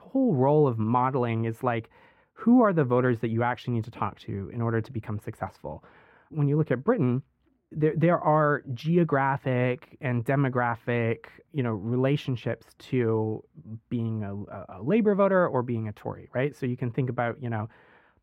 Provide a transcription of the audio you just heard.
whole role of modeling is, like, who are the voters that you actually need to talk to in order to become successful? When you look at Britain, there, there are geographic and demographic, you know, relationships to being a, a Labour voter or being a Tory, right? So you can think about, you know,